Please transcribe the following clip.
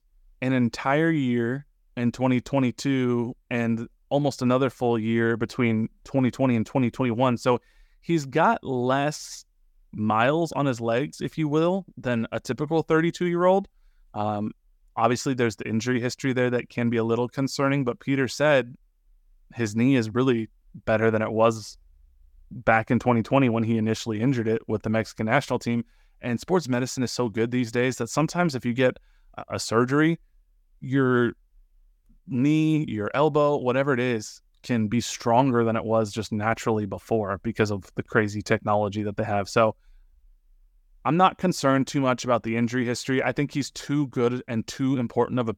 an entire year in 2022 and almost another full year between 2020 and 2021. So he's got less miles on his legs, if you will, than a typical 32 year old. Um, obviously, there's the injury history there that can be a little concerning, but Peter said his knee is really better than it was back in 2020 when he initially injured it with the Mexican national team. And sports medicine is so good these days that sometimes if you get a surgery, your knee, your elbow, whatever it is, can be stronger than it was just naturally before because of the crazy technology that they have. So I'm not concerned too much about the injury history. I think he's too good and too important of a